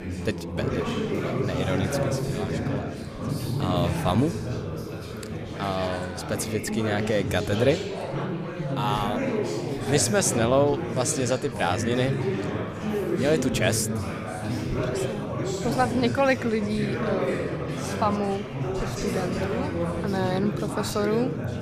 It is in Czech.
teď neironicky skvělá škola FAMU a specificky nějaké katedry a my jsme s Nelou vlastně za ty prázdniny měli tu čest. Přesně. Poznat několik lidí uh, s z FAMu jako studentů, a ne jen profesorů.